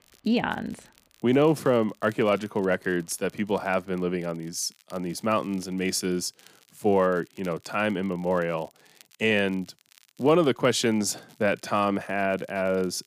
eons we know from archaeological records that people have been living on these on these mountains and mesas for you know time immemorial and one of the questions that tom had as